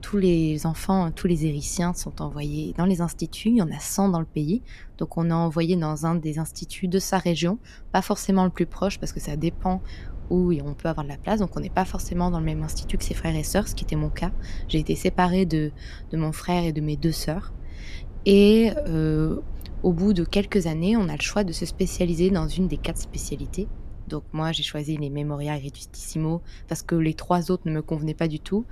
tous les enfants, tous les hérissiens sont envoyés dans les instituts. Il y en a 100 dans le pays. Donc, on est envoyé dans un des instituts de sa région, pas forcément le plus proche parce que ça dépend où on peut avoir de la place. Donc, on n'est pas forcément dans le même institut que ses frères et sœurs, ce qui était mon cas. J'ai été séparée de, de mon frère et de mes deux sœurs. Et euh, au bout de quelques années, on a le choix de se spécialiser dans une des quatre spécialités. Donc, moi, j'ai choisi les mémoria et parce que les trois autres ne me convenaient pas du tout.